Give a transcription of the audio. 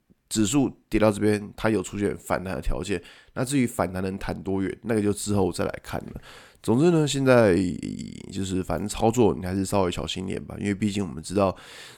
指数跌到这边它有出现反弹的条件。那至于反弹能弹多远，那个就之后再来看了。总之呢，现在就是反正操作你还是稍微小心点吧，因为毕竟我们知道